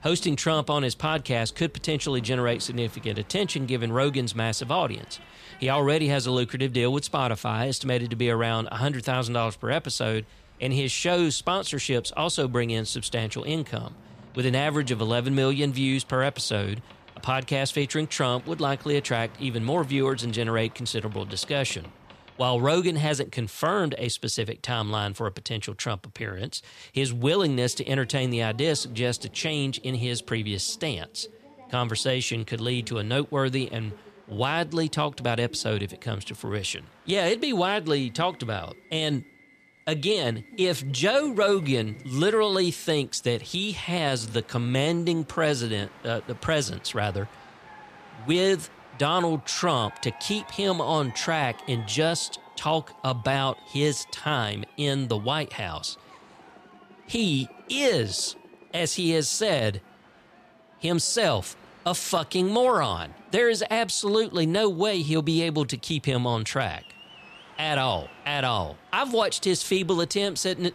Hosting Trump on his podcast could potentially generate significant attention given Rogan's massive audience. He already has a lucrative deal with Spotify, estimated to be around $100,000 per episode, and his show's sponsorships also bring in substantial income. With an average of 11 million views per episode, a podcast featuring Trump would likely attract even more viewers and generate considerable discussion. While Rogan hasn't confirmed a specific timeline for a potential Trump appearance, his willingness to entertain the idea suggests a change in his previous stance. The conversation could lead to a noteworthy and widely talked about episode if it comes to fruition yeah it'd be widely talked about and again, if Joe Rogan literally thinks that he has the commanding president uh, the presence rather with Donald Trump to keep him on track and just talk about his time in the White House. He is, as he has said, himself a fucking moron. There is absolutely no way he'll be able to keep him on track at all. At all. I've watched his feeble attempts at,